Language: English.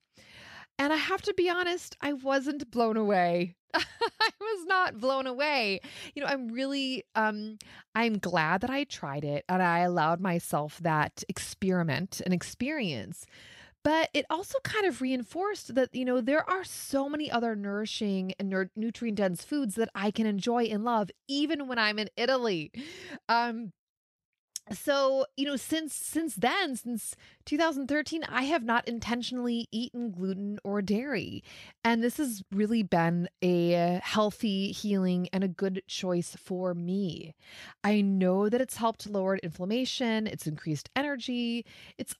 And I have to be honest, I wasn't blown away. I was not blown away. You know, I'm really um I'm glad that I tried it and I allowed myself that experiment and experience. But it also kind of reinforced that you know there are so many other nourishing and ner- nutrient-dense foods that I can enjoy and love even when I'm in Italy. Um so, you know, since since then since 2013 I have not intentionally eaten gluten or dairy. And this has really been a healthy healing and a good choice for me. I know that it's helped lower inflammation, it's increased energy. It's